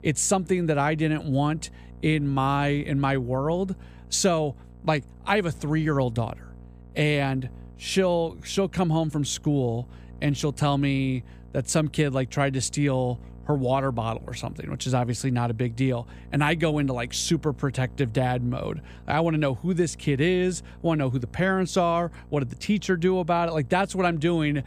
it's something that i didn't want in my in my world so like i have a 3 year old daughter and she'll she'll come home from school and she'll tell me that some kid like tried to steal her water bottle or something which is obviously not a big deal and i go into like super protective dad mode i want to know who this kid is i want to know who the parents are what did the teacher do about it like that's what i'm doing